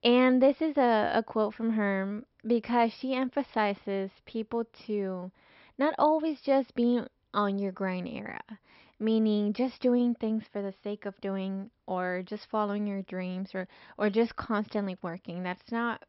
and this is a, a quote from her because she emphasizes people to not always just be on your grind era meaning just doing things for the sake of doing or just following your dreams or, or just constantly working that's not